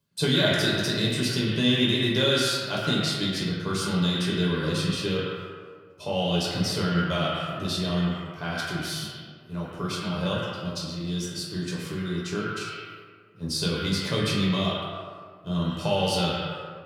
so yeah, it's a, it's an interesting thing. It, it, it does, I think, speaks to the personal nature of their relationship. Paul is concerned about this young pastor's you know personal health as much as he is the spiritual fruit of the church and so he's coaching him up um, paul's a